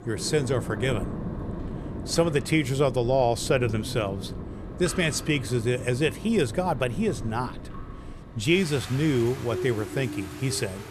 your sins are forgiven. Some of the teachers of the law said to themselves, this man speaks as if he is God, but he is not. Jesus knew what they were thinking. He said,